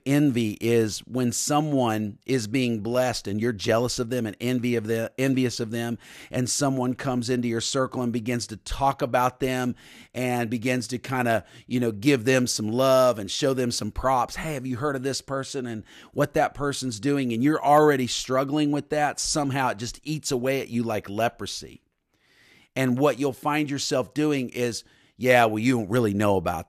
envy is when someone is being blessed and you're jealous of them and envy of the envious of them and someone comes into your circle and begins to talk about them and begins to kind of you know give them some love and show them some props hey have you heard of this person and what that person's doing and you're already struggling with that somehow it just eats away at you like leprosy and what you'll find yourself doing is yeah well you don't really know about